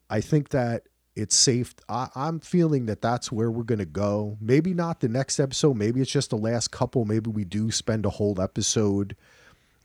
I think that it's safe. I, I'm feeling that that's where we're gonna go. Maybe not the next episode. Maybe it's just the last couple. Maybe we do spend a whole episode